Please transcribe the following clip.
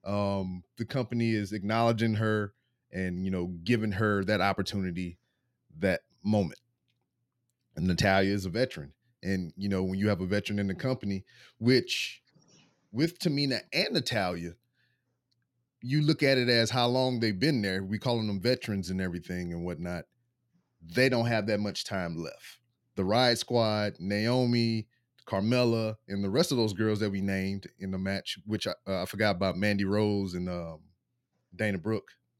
um, the company is acknowledging her and you know giving her that opportunity, that moment. And Natalia is a veteran, and you know when you have a veteran in the company, which with Tamina and Natalia, you look at it as how long they've been there. We calling them veterans and everything and whatnot. They don't have that much time left. The ride Squad, Naomi, Carmella, and the rest of those girls that we named in the match, which I, uh, I forgot about Mandy Rose and um, Dana Brooke.